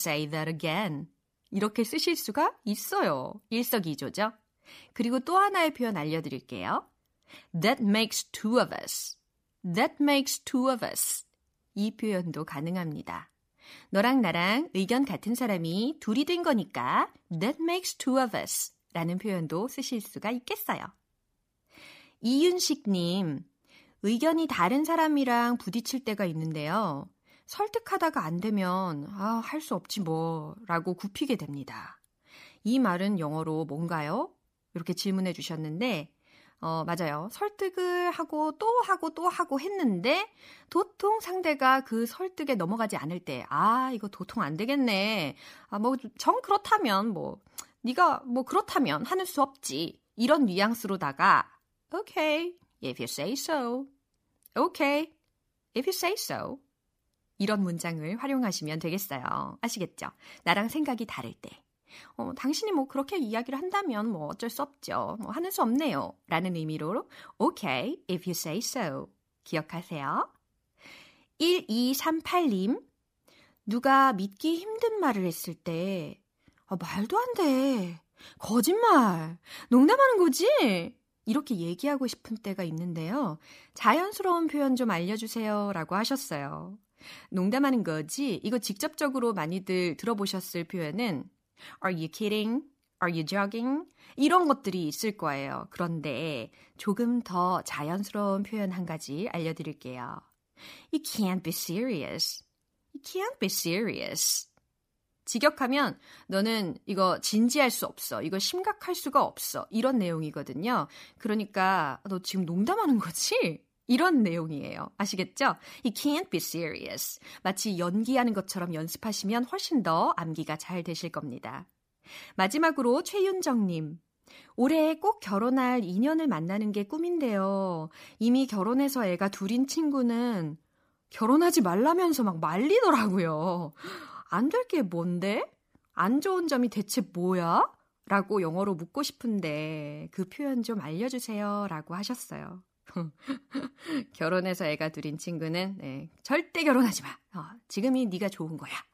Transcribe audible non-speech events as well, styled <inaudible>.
say that again. 이렇게 쓰실 수가 있어요. 일석이조죠. 그리고 또 하나의 표현 알려드릴게요. That makes two of us. That makes two of us. 이 표현도 가능합니다. 너랑 나랑 의견 같은 사람이 둘이 된 거니까, that makes two of us. 라는 표현도 쓰실 수가 있겠어요. 이윤식님, 의견이 다른 사람이랑 부딪힐 때가 있는데요. 설득하다가 안 되면, 아, 할수 없지 뭐. 라고 굽히게 됩니다. 이 말은 영어로 뭔가요? 이렇게 질문해 주셨는데, 어 맞아요 설득을 하고 또 하고 또 하고 했는데 도통 상대가 그 설득에 넘어가지 않을 때아 이거 도통 안 되겠네 아, 아뭐정 그렇다면 뭐 네가 뭐 그렇다면 하는 수 없지 이런 뉘앙스로다가 오케이 if you say so 오케이 if you say so 이런 문장을 활용하시면 되겠어요 아시겠죠 나랑 생각이 다를 때. 어, 당신이 뭐 그렇게 이야기를 한다면 뭐 어쩔 수 없죠. 뭐 하는 수 없네요. 라는 의미로, okay, if you say so. 기억하세요. 1238님, 누가 믿기 힘든 말을 했을 때, 아, 말도 안 돼. 거짓말. 농담하는 거지? 이렇게 얘기하고 싶은 때가 있는데요. 자연스러운 표현 좀 알려주세요. 라고 하셨어요. 농담하는 거지? 이거 직접적으로 많이들 들어보셨을 표현은, are you kidding are you joking 이런 것들이 있을 거예요. 그런데 조금 더 자연스러운 표현 한 가지 알려 드릴게요. you can't be serious. you can't be serious. 직역하면 너는 이거 진지할 수 없어. 이거 심각할 수가 없어. 이런 내용이거든요. 그러니까 너 지금 농담하는 거지? 이런 내용이에요. 아시겠죠? It can't be serious. 마치 연기하는 것처럼 연습하시면 훨씬 더 암기가 잘 되실 겁니다. 마지막으로 최윤정님. 올해 꼭 결혼할 인연을 만나는 게 꿈인데요. 이미 결혼해서 애가 둘인 친구는 결혼하지 말라면서 막 말리더라고요. 안될게 뭔데? 안 좋은 점이 대체 뭐야? 라고 영어로 묻고 싶은데 그 표현 좀 알려주세요. 라고 하셨어요. <laughs> 결혼해서 애가 둘린 친구는 네, 절대 결혼하지 마. 어, 지금이 네가 좋은 거야.